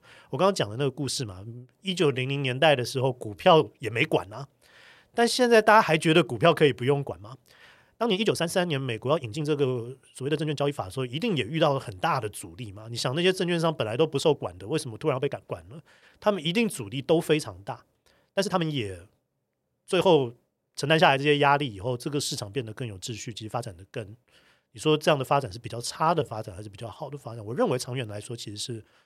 刚刚讲的那个故事嘛，一九零零年代的时候，股票也没管啊。但现在大家还觉得股票可以不用管吗？当年一九三三年美国要引进这个所谓的证券交易法的时候，一定也遇到了很大的阻力嘛。你想那些证券商本来都不受管的，为什么突然要被管管了？他们一定阻力都非常大，但是他们也。最后承担下来这些压力以后，这个市场变得更有秩序，其实发展的更，你说这样的发展是比较差的发展，还是比较好的发展？我认为长远来说，其实是